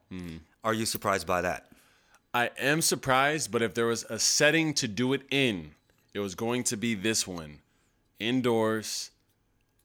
Mm-hmm. Are you surprised by that? I am surprised, but if there was a setting to do it in, it was going to be this one indoors